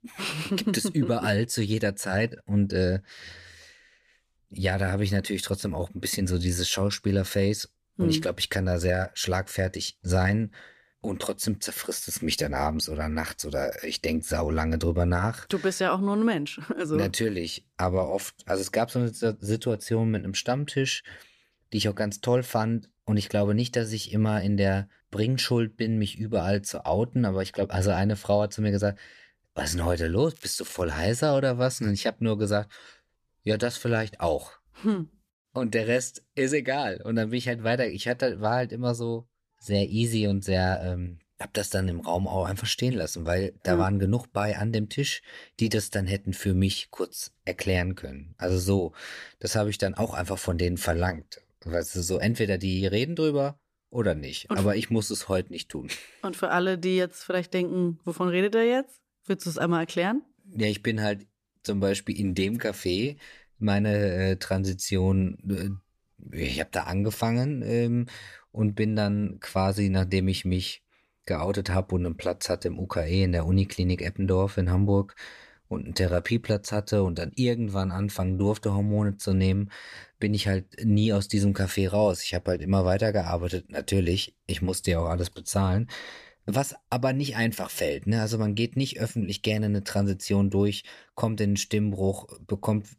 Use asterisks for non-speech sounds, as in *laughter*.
*laughs* gibt es überall *laughs* zu jeder Zeit und äh, ja, da habe ich natürlich trotzdem auch ein bisschen so dieses Schauspielerface und mhm. ich glaube, ich kann da sehr schlagfertig sein. Und trotzdem zerfrisst es mich dann abends oder nachts oder ich denke sau lange drüber nach. Du bist ja auch nur ein Mensch. Also. Natürlich, aber oft, also es gab so eine Situation mit einem Stammtisch, die ich auch ganz toll fand. Und ich glaube nicht, dass ich immer in der Bringschuld bin, mich überall zu outen. Aber ich glaube, also eine Frau hat zu mir gesagt, was ist denn heute los? Bist du voll heiser oder was? Und hm. ich habe nur gesagt, ja, das vielleicht auch. Hm. Und der Rest ist egal. Und dann bin ich halt weiter. Ich hatte, war halt immer so. Sehr easy und sehr, ähm, habe das dann im Raum auch einfach stehen lassen, weil da mhm. waren genug bei an dem Tisch, die das dann hätten für mich kurz erklären können. Also so, das habe ich dann auch einfach von denen verlangt. Weißt also so entweder die reden drüber oder nicht. Und Aber ich muss es heute nicht tun. Und für alle, die jetzt vielleicht denken, wovon redet er jetzt? Würdest du es einmal erklären? Ja, ich bin halt zum Beispiel in dem Café meine äh, Transition. Äh, ich habe da angefangen ähm, und bin dann quasi, nachdem ich mich geoutet habe und einen Platz hatte im UKE in der Uniklinik Eppendorf in Hamburg und einen Therapieplatz hatte und dann irgendwann anfangen durfte, Hormone zu nehmen, bin ich halt nie aus diesem Café raus. Ich habe halt immer weitergearbeitet, natürlich. Ich musste ja auch alles bezahlen. Was aber nicht einfach fällt, ne? Also man geht nicht öffentlich gerne eine Transition durch, kommt in den Stimmbruch, bekommt